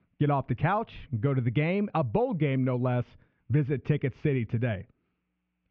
get off the couch go to the game a bowl game no less visit ticket city today